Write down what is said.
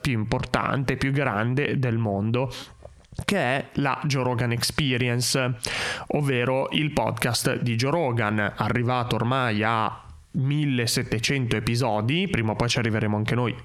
più importante, più grande del mondo che è la Jorogan Experience, ovvero il podcast di Jorogan, arrivato ormai a 1700 episodi, prima o poi ci arriveremo anche noi,